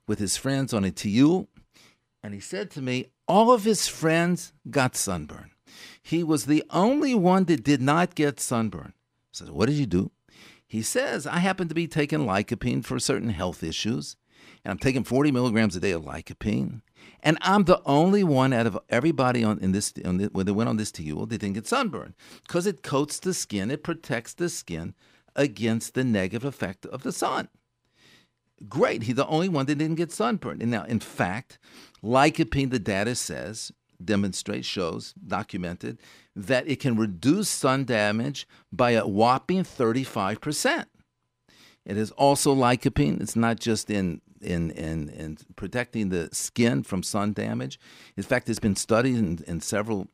with his friends on a T.U., and he said to me, all of his friends got sunburn. He was the only one that did not get sunburn. I said, what did you do? He says, I happen to be taking lycopene for certain health issues, and I'm taking 40 milligrams a day of lycopene, and I'm the only one out of everybody on in this, on this when they went on this T.U., they didn't get sunburn because it coats the skin, it protects the skin. Against the negative effect of the sun. Great, he's the only one that didn't get sunburned. And now, in fact, lycopene, the data says, demonstrates, shows, documented, that it can reduce sun damage by a whopping 35%. It is also lycopene, it's not just in. In, in, in protecting the skin from sun damage. in fact, there's been studies in, in several